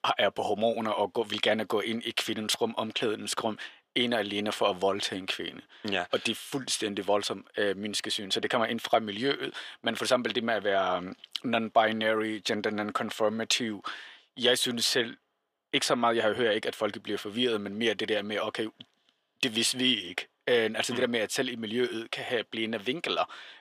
er på hormoner og går, vil gerne gå ind i kvindens rum, omklædningsrum en og alene for at voldtage en kvinde. Yeah. Og det er fuldstændig voldsomt, øh, min Så det kommer ind fra miljøet. Men for eksempel det med at være non-binary, gender non-conformative. Jeg synes selv, ikke så meget, jeg har hørt, ikke, at folk bliver forvirret, men mere det der med, okay, det vidste vi ikke. Øh, altså mm. det der med, at selv i miljøet kan have blænde vinkler.